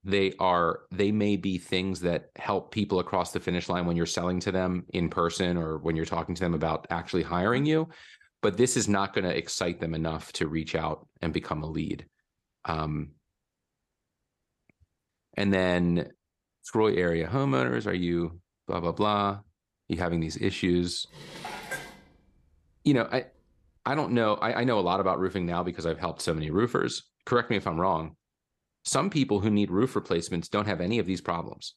they are. They may be things that help people across the finish line when you're selling to them in person, or when you're talking to them about actually hiring you. But this is not going to excite them enough to reach out and become a lead. Um, and then, scroll area homeowners, are you blah blah blah? Are You having these issues? You know, I I don't know. I, I know a lot about roofing now because I've helped so many roofers. Correct me if I'm wrong. Some people who need roof replacements don't have any of these problems.